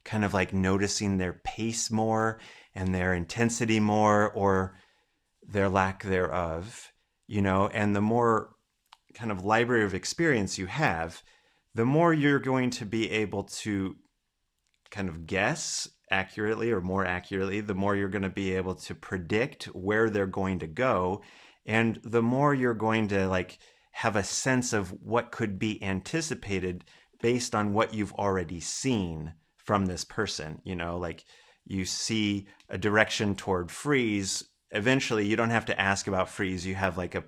kind of like noticing their pace more and their intensity more or their lack thereof, you know, and the more kind of library of experience you have, the more you're going to be able to kind of guess accurately or more accurately, the more you're going to be able to predict where they're going to go, and the more you're going to like have a sense of what could be anticipated based on what you've already seen from this person, you know, like you see a direction toward freeze eventually you don't have to ask about freeze you have like a